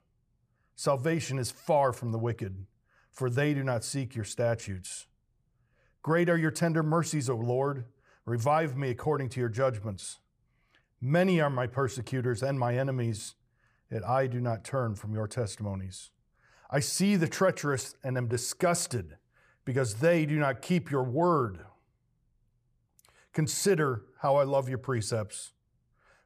Salvation is far from the wicked, for they do not seek your statutes. Great are your tender mercies, O Lord. Revive me according to your judgments. Many are my persecutors and my enemies, yet I do not turn from your testimonies. I see the treacherous and am disgusted because they do not keep your word. Consider how I love your precepts.